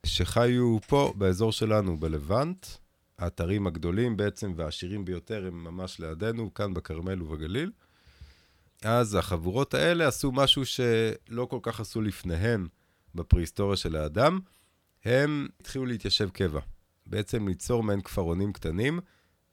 שחיו פה באזור שלנו בלבנט, האתרים הגדולים בעצם והעשירים ביותר הם ממש לידינו, כאן בכרמל ובגליל. אז החבורות האלה עשו משהו שלא כל כך עשו לפניהם בפרהיסטוריה של האדם, הם התחילו להתיישב קבע, בעצם ליצור מעין כפרונים קטנים,